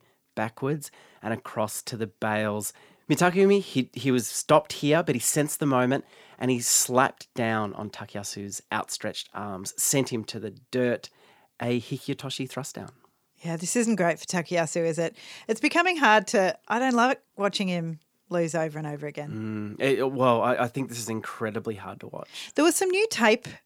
backwards and across to the bales. Mitakumi he he was stopped here, but he sensed the moment and he slapped down on Takyasu's outstretched arms, sent him to the dirt. A Hikyotoshi thrust down. Yeah, this isn't great for Takyasu, is it? It's becoming hard to. I don't love it, watching him. Lose over and over again. Mm. It, well, I, I think this is incredibly hard to watch. There was some new tape